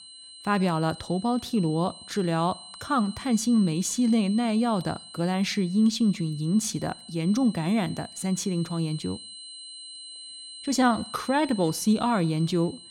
，发表了头孢替罗治疗抗碳性酶烯类耐药的革兰氏阴性菌引起的严重感染的三期临床研究。这项 Credible CR 研究